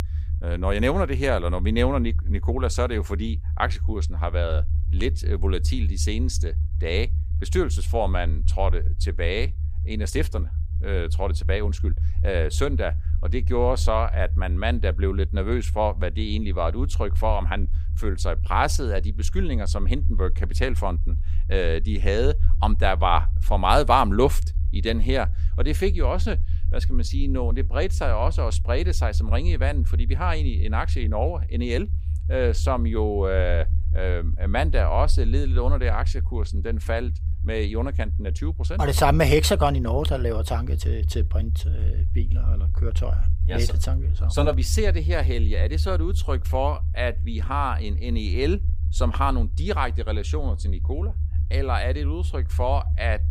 Når jeg nævner det her, eller når vi nævner Nikola, så er det jo fordi aktiekursen har været lidt volatil de seneste dage. Bestyrelsesformanden trådte tilbage, en af stifterne, tror det tilbage, undskyld, øh, søndag, og det gjorde så, at man mandag blev lidt nervøs for, hvad det egentlig var et udtryk for, om han følte sig presset af de beskyldninger, som Hindenburg Kapitalfonden, øh, de havde, om der var for meget varm luft i den her, og det fik jo også, hvad skal man sige, noget, det bredte sig også og spredte sig som ringe i vandet, fordi vi har egentlig en aktie i Norge, NEL, øh, som jo øh, øh, mandag også led lidt under det aktiekursen, den faldt, med I underkanten af 20 Og det samme med Hexagon i Norge, der laver tanke til, til brint, øh, biler eller køretøjer. Ja, så. Så. Så. Så. så når vi ser det her, Helge, er det så et udtryk for, at vi har en NEL, som har nogle direkte relationer til Nikola? Eller er det et udtryk for,